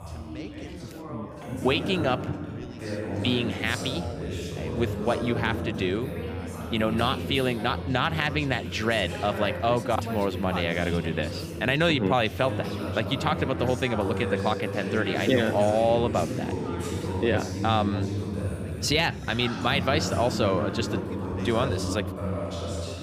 waking up being happy with what you have to do you know, not feeling, not not having that dread of like, oh god, tomorrow's Monday, I gotta go do this. And I know mm-hmm. you probably felt that, like you talked about the whole thing about looking at the clock at ten thirty. I yeah. know all about that. Yeah. Um. So yeah, I mean, my advice also just to do on this is like,